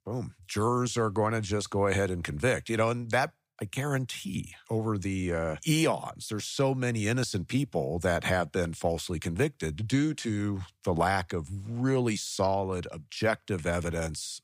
boom, jurors are going to just go ahead and convict, you know, and that— I guarantee, over the uh, eons, there's so many innocent people that have been falsely convicted due to the lack of really solid, objective evidence,